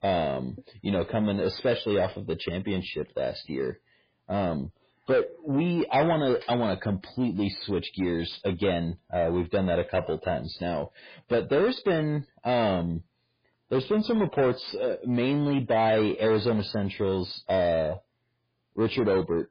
um you know coming especially off of the championship last year um but we, I want to, I want to completely switch gears again. Uh, we've done that a couple times now. But there's been, um, there's been some reports, uh, mainly by Arizona Central's uh, Richard Obert,